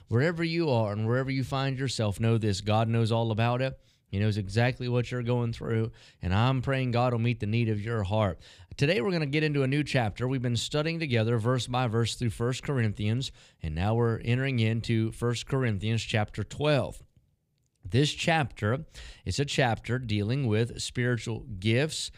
Wherever you are and wherever you find yourself, know this. God knows all about it. He knows exactly what you're going through. And I'm praying God will meet the need of your heart. Today, we're going to get into a new chapter. We've been studying together verse by verse through 1 Corinthians. And now we're entering into 1 Corinthians chapter 12. This chapter is a chapter dealing with spiritual gifts,